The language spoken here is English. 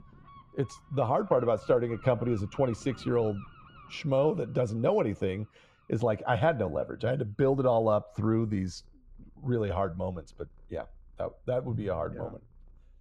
it's the hard part about starting a company as a 26 year old schmo that doesn't know anything is like i had no leverage i had to build it all up through these really hard moments but yeah that, that would be a hard yeah. moment